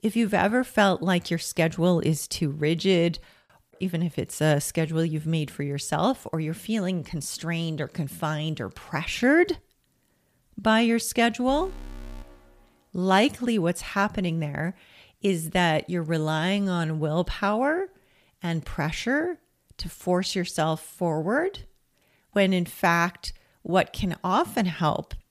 If you've ever felt like your schedule is too rigid, even if it's a schedule you've made for yourself, or you're feeling constrained or confined or pressured by your schedule, likely what's happening there is that you're relying on willpower. And pressure to force yourself forward when, in fact, what can often help